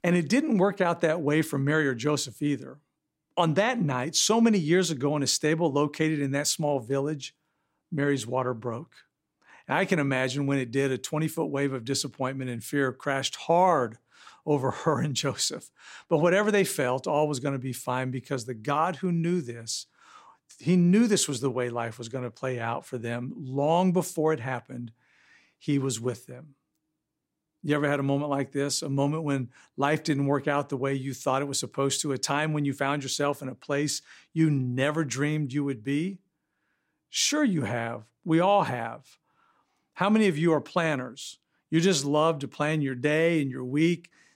And it didn't work out that way for Mary or Joseph either. On that night, so many years ago, in a stable located in that small village, Mary's water broke. And I can imagine when it did, a 20 foot wave of disappointment and fear crashed hard over her and Joseph. But whatever they felt, all was going to be fine because the God who knew this, He knew this was the way life was going to play out for them long before it happened. He was with them. You ever had a moment like this? A moment when life didn't work out the way you thought it was supposed to? A time when you found yourself in a place you never dreamed you would be? Sure, you have. We all have. How many of you are planners? You just love to plan your day and your week,